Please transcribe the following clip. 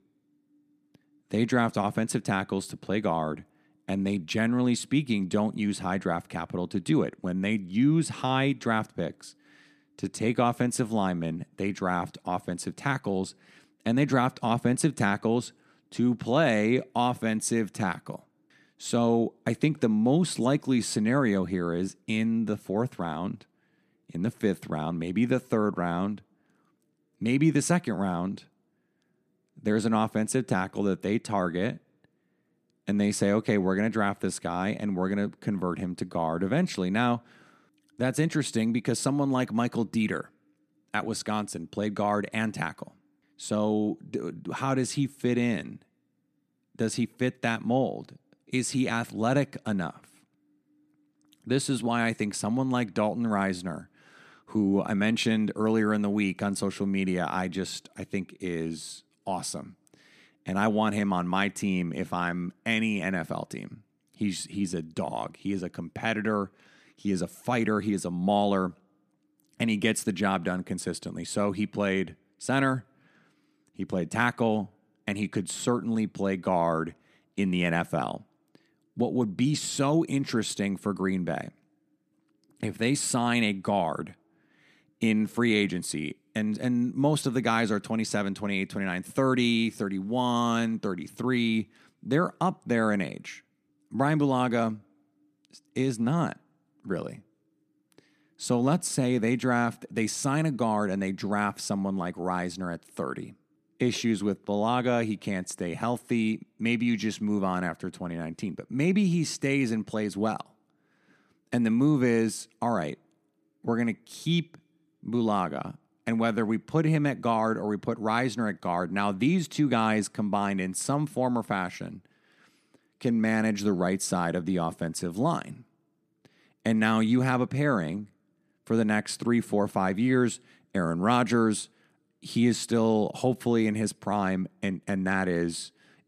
they draft offensive tackles to play guard and they generally speaking don't use high draft capital to do it. when they use high draft picks to take offensive linemen, they draft offensive tackles. And they draft offensive tackles to play offensive tackle. So I think the most likely scenario here is in the fourth round, in the fifth round, maybe the third round, maybe the second round, there's an offensive tackle that they target and they say, okay, we're going to draft this guy and we're going to convert him to guard eventually. Now, that's interesting because someone like Michael Dieter at Wisconsin played guard and tackle so how does he fit in? does he fit that mold? is he athletic enough? this is why i think someone like dalton reisner, who i mentioned earlier in the week on social media, i just, i think, is awesome. and i want him on my team if i'm any nfl team. he's, he's a dog. he is a competitor. he is a fighter. he is a mauler. and he gets the job done consistently. so he played center. He played tackle and he could certainly play guard in the NFL. What would be so interesting for Green Bay, if they sign a guard in free agency, and, and most of the guys are 27, 28, 29, 30, 31, 33, they're up there in age. Brian Bulaga is not really. So let's say they, draft, they sign a guard and they draft someone like Reisner at 30. Issues with Bulaga, he can't stay healthy. Maybe you just move on after 2019, but maybe he stays and plays well. And the move is all right, we're going to keep Bulaga. And whether we put him at guard or we put Reisner at guard, now these two guys combined in some form or fashion can manage the right side of the offensive line. And now you have a pairing for the next three, four, five years Aaron Rodgers he is still hopefully in his prime and, and that is